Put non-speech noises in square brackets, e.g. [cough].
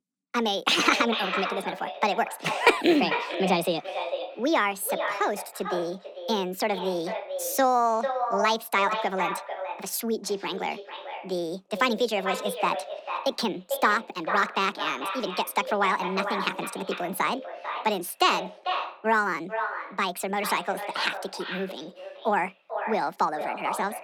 I may [laughs] I'm gonna overcommit to this metaphor, but it works. [clears throat] [clears throat] Great. I'm excited to see it. We are supposed to be in sort of the soul lifestyle equivalent of a sweet Jeep Wrangler, the defining feature of which is that. It can stop and rock back and even get stuck for a while, and nothing happens to the people inside. But instead, we're all on bikes or motorcycles that have to keep moving, or we'll fall over and hurt ourselves.